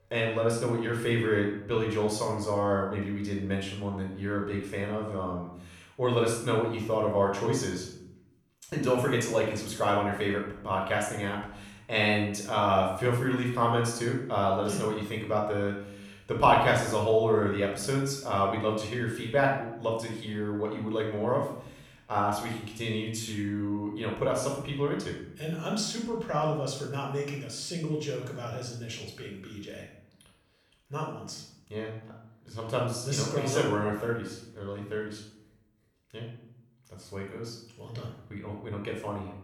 and let us know what your favorite Billy Joel songs are. Maybe we didn't mention one that you're a big fan of, um, or let us know what you thought of our choices. And don't forget to like and subscribe on your favorite podcasting app. And uh, feel free to leave comments too. Uh, let yeah. us know what you think about the the podcast as a whole or the episodes, uh, we'd love to hear your feedback. We'd love to hear what you would like more of. Uh, so we can continue to, you know, put out stuff that people are into. And I'm super proud of us for not making a single joke about his initials being BJ. Not once. Yeah. Sometimes, this you know, you like said on. we're in our thirties, early thirties. Yeah. That's the way it goes. Well done. We don't, we don't get funny,